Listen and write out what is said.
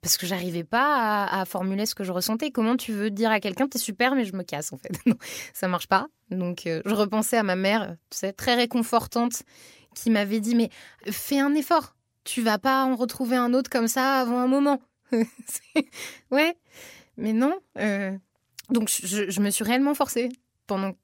parce que j'arrivais pas à, à formuler ce que je ressentais. Comment tu veux dire à quelqu'un, t'es super, mais je me casse en fait. non, ça marche pas. Donc euh, je repensais à ma mère, tu sais, très réconfortante, qui m'avait dit mais fais un effort. Tu vas pas en retrouver un autre comme ça avant un moment. ouais, mais non. Euh, donc, je, je, je me suis réellement forcée pendant